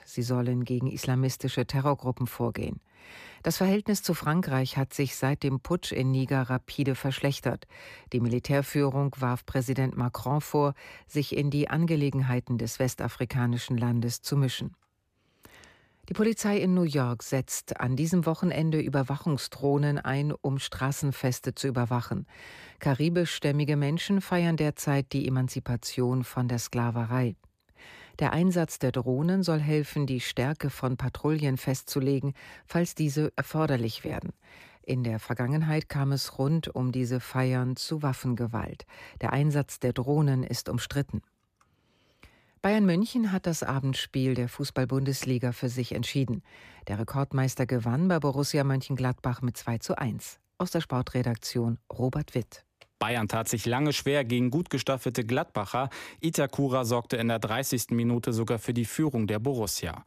sie sollen gegen islamistische Terrorgruppen vorgehen. Das Verhältnis zu Frankreich hat sich seit dem Putsch in Niger rapide verschlechtert. Die Militärführung warf Präsident Macron vor, sich in die Angelegenheiten des westafrikanischen Landes zu mischen. Die Polizei in New York setzt an diesem Wochenende Überwachungsdrohnen ein, um Straßenfeste zu überwachen. Karibischstämmige Menschen feiern derzeit die Emanzipation von der Sklaverei. Der Einsatz der Drohnen soll helfen, die Stärke von Patrouillen festzulegen, falls diese erforderlich werden. In der Vergangenheit kam es rund um diese Feiern zu Waffengewalt. Der Einsatz der Drohnen ist umstritten bayern münchen hat das abendspiel der fußball-bundesliga für sich entschieden der rekordmeister gewann bei borussia mönchengladbach mit zwei zu eins aus der sportredaktion robert witt Bayern tat sich lange schwer gegen gut gestaffelte Gladbacher. Itakura sorgte in der 30. Minute sogar für die Führung der Borussia.